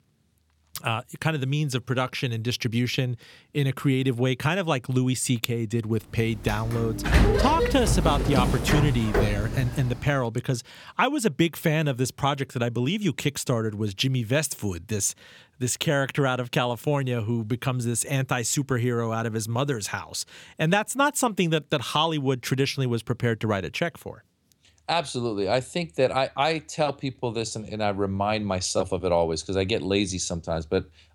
Uh, kind of the means of production and distribution in a creative way kind of like louis ck did with paid downloads talk to us about the opportunity there and, and the peril because i was a big fan of this project that i believe you kickstarted was jimmy vestfood this, this character out of california who becomes this anti-superhero out of his mother's house and that's not something that, that hollywood traditionally was prepared to write a check for absolutely i think that i, I tell people this and, and i remind myself of it always because i get lazy sometimes but